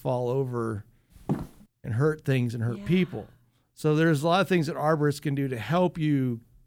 fall over and hurt things and hurt yeah. people. So there's a lot of things that arborists can do to help you